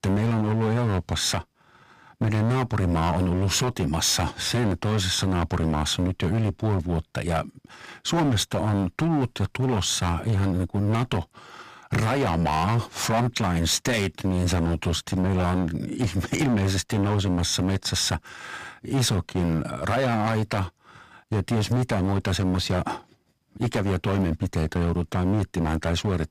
Meillä on ollut Euroopassa, meidän naapurimaa on ollut sotimassa sen toisessa naapurimaassa nyt jo yli puoli vuotta. Ja Suomesta on tullut ja tulossa ihan niin kuin NATO-rajamaa, frontline state niin sanotusti. Meillä on ilmeisesti nousemassa metsässä. Isokin raja-aita ja ties mitä muita semmoisia ikäviä toimenpiteitä joudutaan miettimään tai